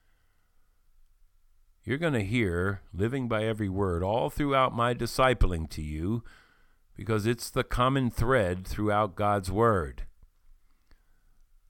You're going to hear living by every word all throughout my discipling to you because it's the common thread throughout God's word.